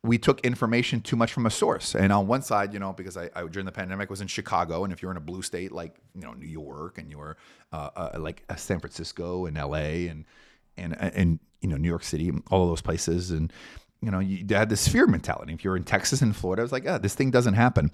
we took information too much from a source. And on one side, you know, because I, I during the pandemic was in Chicago, and if you're in a blue state like you know New York, and you're uh, uh, like a San Francisco and L.A. And, and and and you know New York City, and all of those places and. You know, you had this fear mentality. If you're in Texas and Florida, I was like, yeah, oh, this thing doesn't happen.